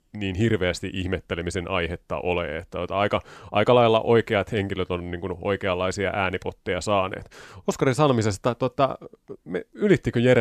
niin hirveästi ihmettelemisen aihetta ole, että, että aika, aika, lailla oikeat henkilöt on niin kuin, oikeanlaisia äänipotteja saaneet. Oskari Salmisesta, tuota, ylittikö